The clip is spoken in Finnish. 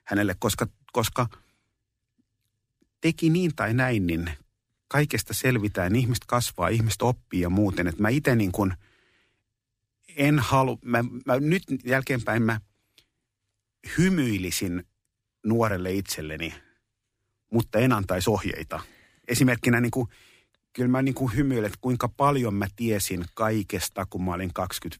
hänelle koska, koska, teki niin tai näin, niin kaikesta selvitään, ihmiset kasvaa, ihmiset oppii ja muuten. Että mä itse niin kuin, en halu, mä, mä nyt jälkeenpäin mä hymyilisin nuorelle itselleni, mutta en antaisi ohjeita. Esimerkkinä, niin kuin, kyllä mä niin kuin hymyilin, että kuinka paljon mä tiesin kaikesta, kun mä olin